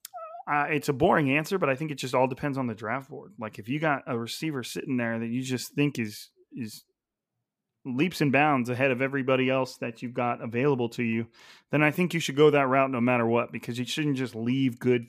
Uh, it's a boring answer, but I think it just all depends on the draft board. Like if you got a receiver sitting there that you just think is is Leaps and bounds ahead of everybody else that you've got available to you, then I think you should go that route no matter what, because you shouldn't just leave good